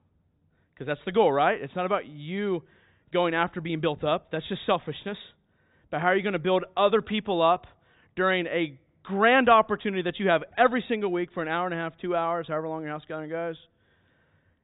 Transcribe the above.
that's the goal, right? It's not about you going after being built up. That's just selfishness, but how are you going to build other people up? During a grand opportunity that you have every single week, for an hour and a half, two hours, however long your house gotten goes